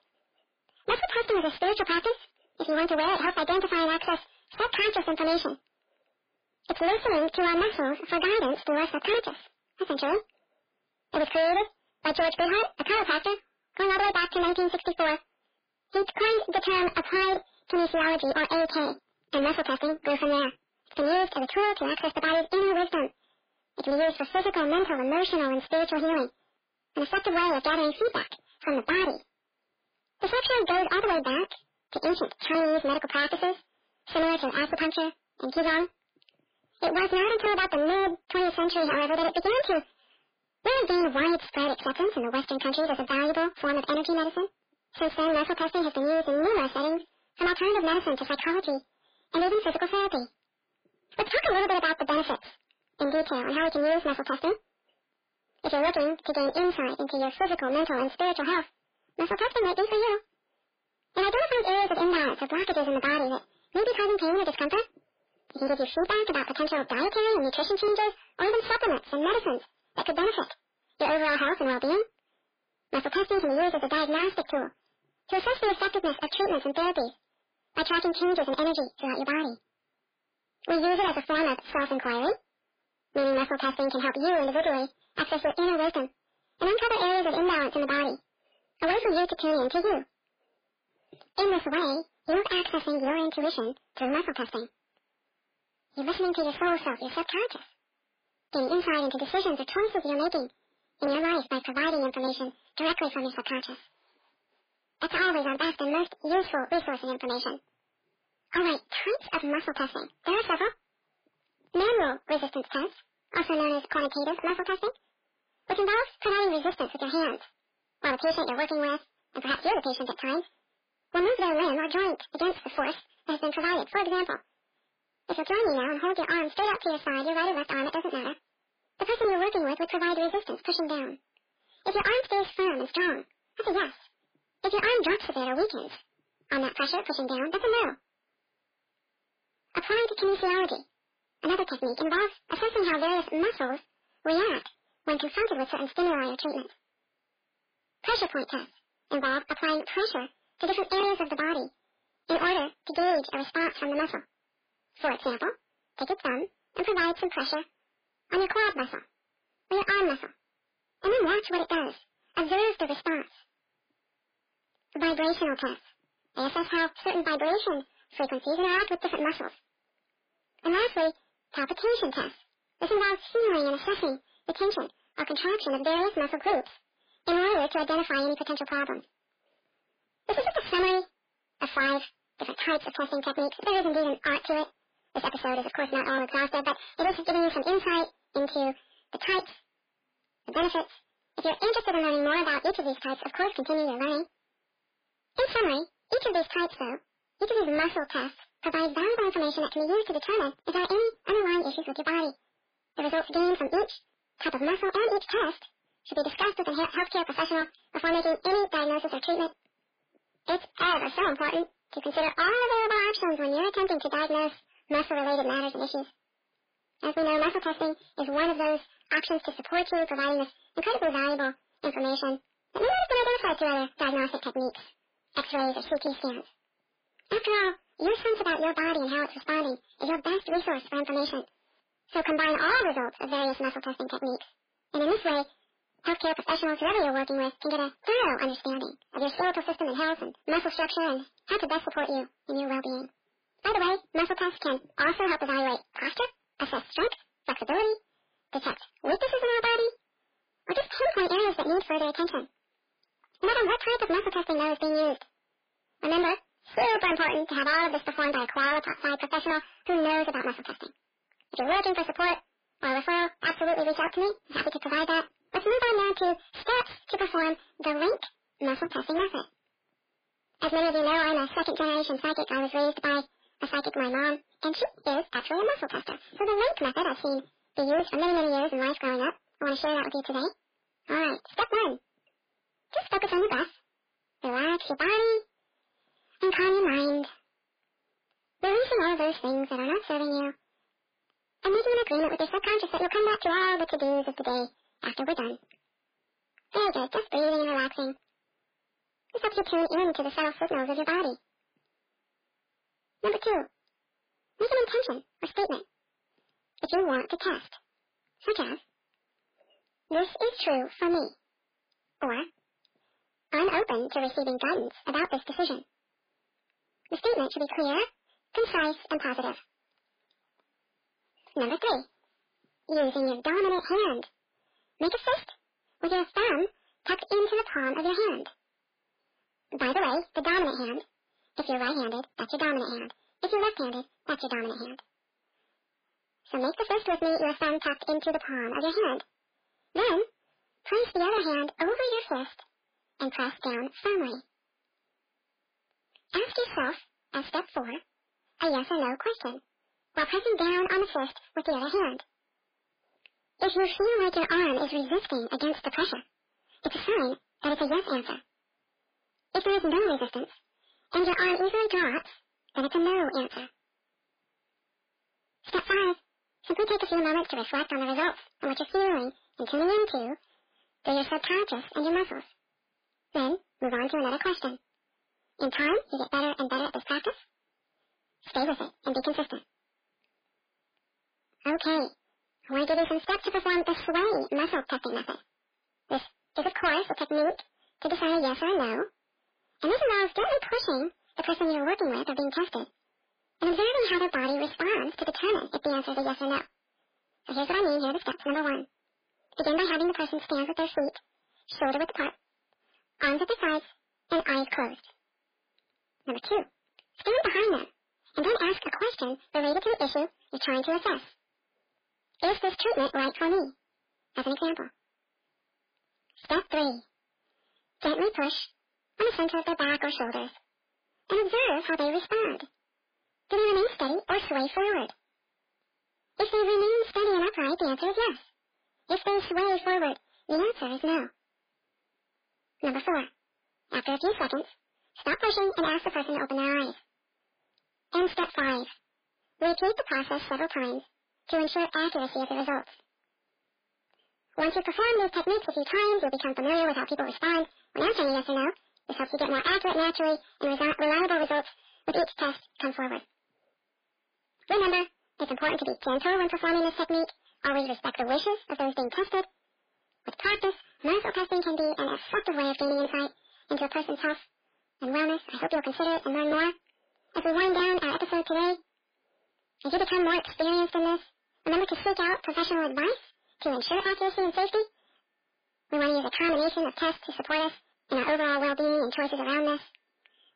Muscle testing is a spiritual practice. If you weren't aware, it helps identify and access subconscious information. It's listening to our muscles for guidance through our subconscious, essentially. It was created by George Goodhart, a chiropractor, going all the way back to 1964. He coined the term applied. Kinesiology or AK, and muscle testing grew from there. It's been used as a tool to access the body's inner wisdom. It can be used for physical, mental, emotional, and spiritual healing, an effective way of gathering feedback from the body. This actually goes all the way back to ancient Chinese medical practices, similar to acupuncture. And Qigong. It was not until about the mid 20th century, however, that it began to really gain widespread acceptance in the Western countries as a valuable form of energy medicine. Since then, muscle testing has been used in numerous settings, from alternative medicine to psychology and even physical therapy. Let's talk a little bit about the benefits. In detail on how we can use muscle testing. If you're looking to gain insight into your physical, mental, and spiritual health, muscle testing might be for you. It identifies areas of imbalance or blockages in the body that may be causing pain or discomfort. It can give you feedback about potential dietary and nutrition changes or even supplements and medicines. That could benefit your overall health and well being. Muscle testing can be used as a diagnostic tool to assess the effectiveness of treatments and therapies by tracking changes in energy throughout your body. We use it as a form of self inquiry, meaning, muscle testing can help you individually access your inner wisdom. And uncover areas of imbalance in the body, a way for you to tune in to you. In this way, you're accessing your intuition through muscle testing. You're listening to your soul self, your subconscious, gaining insight into decisions or choices you're making in your life by providing information directly from your subconscious. That's always our best and most useful resource and information. All right, types of muscle testing. There are several. Manual resistance tests, also known as quantitative muscle testing, which involves providing resistance with your hands while the patient you're working with, and perhaps you're the patient at times. Will move their limb or joint against the force that has been provided. For example, if you'll join me now and hold your arm straight out to your side, your right or left arm, it doesn't matter. The person you're working with would provide resistance pushing down. If your arm stays firm and strong, that's a yes. If your arm drops a bit or weakens on that pressure pushing down, that's a no. Applied kinesiology. Another technique involves assessing how various muscles react when confronted with certain stimuli or treatments. Pressure point tests involve applying pressure to different areas of the body in order to gauge a response from the muscle. For example, take your thumb. And provide some pressure on your quad muscle or your arm muscle. And then watch what it does. Observe the response. Vibrational tests. They assess how certain vibration frequencies interact with different muscles. And lastly, palpitation tests. This involves feeling and assessing. The tension or contraction of various muscle groups in order to identify any potential problems. This is just a summary of five different types of testing techniques. There is indeed an art to it. This episode is, of course, not all exhaustive, but it is giving you some insight into the types, the benefits. If you're interested in learning more about each of these types, of course, continue your learning. In summary, each of these types, though, each of these muscle tests provide valuable information that can be used to determine if there are any underlying issues with your body. The results gained from each type of muscle and each test should be discussed with a healthcare professional. Before making any diagnosis or treatment, it's ever so important to consider all available options when you're attempting to diagnose muscle related matters and issues. As we know, muscle testing is one of those options to support you, providing this incredibly valuable information that may not have been identified through other diagnostic techniques. X rays or CT scans. After all, your sense about your body and how it's responding is your best resource for information. So combine all results of various muscle testing techniques. And in this way, healthcare professionals, whoever you're working with, can get a thorough understanding of your skeletal system and health and muscle structure and how to best support you. In your well being. By the way, muscle tests can also help evaluate posture, assess strength, flexibility, detect weaknesses in our body, or just pinpoint areas that need further attention. No matter what type of muscle testing, though, is being used, remember super important to have all of this performed by a qualified professional who knows about muscle testing. If you're looking for support or a referral, absolutely reach out to me. I'm happy to provide that. Let's move on now to steps to perform the link muscle testing method. As many of you know, I'm a second generation psychic. I was raised by a psychic my mom, and she is actually a muscle tester. So, the LINK method I've seen be used for many, many years in life growing up. I want to share that with you today. All right, step one just focus on your breath, relax your body, and calm your mind, releasing all of those things that are not serving you and making an agreement with your subconscious that you'll come back to all the to-dos of the day after we're done very good just breathing and relaxing this helps you tune in to the subtle signals of your body number 2 make an intention or statement that you want to test such as this is true for me. Or, I'm open to receiving guidance about this decision. The statement should be clear, concise, and positive. Number three, using your dominant hand. Make a fist with your thumb. Tucked into the palm of your hand. By the way, the dominant hand, if you're right handed, that's your dominant hand. If you're left handed, that's your dominant hand. So make the fist with me, your thumb tucked into the palm of your hand. Then place the other hand over your fist and press down firmly. Ask yourself, as step four, a yes or no question while pressing down on the fist with the other hand. If you feel like your arm is resisting against the pressure, it's a sign that it's a yes answer. If there is no resistance and your arm easily drops, then it's a no answer. Step five simply take a few moments to reflect on the results and what you're feeling and tuning into through your subconscious and your muscles. Then move on to another question. In time, you get better and better at this practice? Stay with it and be consistent. Okay. I want to give you some steps to perform the Sway muscle testing method. This is, of course, a technique to discern a yes or a no. And this involves gently pushing the person you're working with or being tested and observing how their body responds to determine if the answer is a yes or no. So here's what I mean here are the steps. Number one. Begin by having the person stand with their feet shoulder width apart, arms at their sides, and eyes closed. Number two, stand behind them and then ask a question related to the issue you're trying to assess Is this treatment right for me? As an example. Step three. Gently push on the center of their back or shoulders and observe how they respond. Do they remain steady or sway forward? If they remain steady and upright, the answer is yes. If they sway forward, the answer is no. Number four. After a few seconds, Stop pushing and ask the person to open their eyes. And step five, repeat the process several times to ensure accuracy of the results. Once you've performed these techniques a few times, you'll become familiar with how people respond when answering a yes or no. This helps you get more accurate naturally and resi- reliable results. With each test, come forward. Remember, it's important to be gentle when performing this technique. Always respect the wishes of those being tested. With practice, muscle testing can be an effective way of gaining insight into a person's health and wellness. I hope you'll consider it and learn more. As we wind down our episode today, as you become more experienced in this, remember to seek out professional advice to ensure accuracy and safety. We want to use a combination of tests to support us in our overall well being and choices around this.